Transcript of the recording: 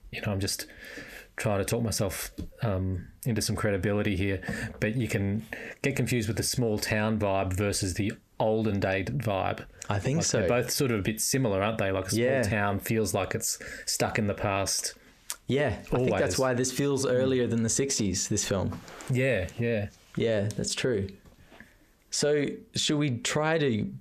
You know, I'm just trying to talk myself um, into some credibility here, but you can get confused with the small town vibe versus the olden day vibe. I think like so. They're both sort of a bit similar, aren't they? Like a small yeah. town feels like it's stuck in the past. Yeah, I Always. think that's why this feels earlier mm. than the 60s, this film. Yeah, yeah. Yeah, that's true. So, should we try to